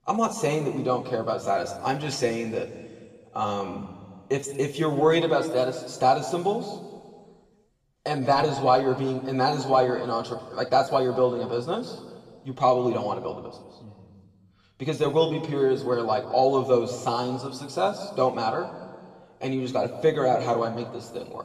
I'm not saying that we don't care about status. I'm just saying that, um, if if you're worried about status status symbols. And that is why you're being, and that is why you're in, entre- like, that's why you're building a business. You probably don't want to build a business. Mm-hmm. Because there will be periods where, like, all of those signs of success don't matter. And you just got to figure out how do I make this thing